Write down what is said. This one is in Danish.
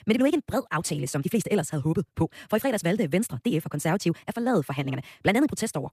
Men det blev ikke en bred aftale, som de fleste ellers havde håbet. På. For i fredags valgte Venstre, DF og Konservativ at forlade forhandlingerne. Blandt andet i protest over